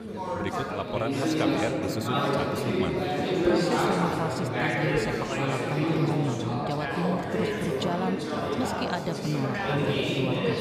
Berikut laporan khas KBR disusun Agus Lukman. Proses renovasi stadion sepak bola Kanjuruhan Malang, Jawa Timur terus berjalan meski ada penolakan dari keluarga